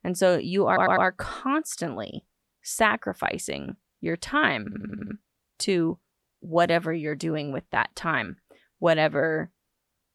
and so you are constantly sacrificing your time to whatever you're doing with that time whatever